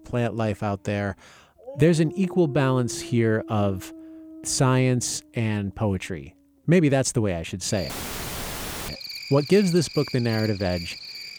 plant life out there. There's an equal balance here of science and poetry. Maybe that's the way I should say it. What gives this book the narrative edge